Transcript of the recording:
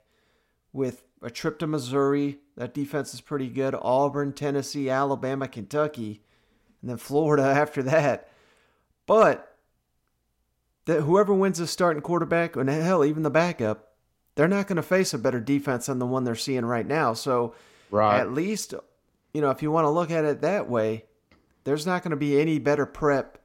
with a trip to Missouri. That defense is pretty good. Auburn, Tennessee, Alabama, Kentucky, and then Florida after that. But the, whoever wins the starting quarterback, and hell, even the backup, they're not going to face a better defense than the one they're seeing right now. So, right. at least, you know, if you want to look at it that way, there's not going to be any better prep